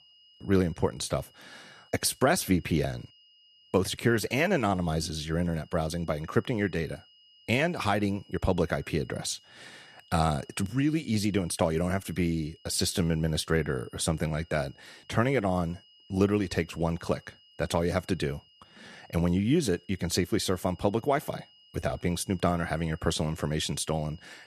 Really important stuff. ExpressVPN both secures and anonymizes your internet browsing by encrypting your data and hiding your public IP address. Uh, it's really easy to install. You don't have to be a system administrator or something like that. Turning it on literally takes one click. That's all you have to do. And when you use it, you can safely surf on public Wi Fi without being snooped on or having your personal information stolen.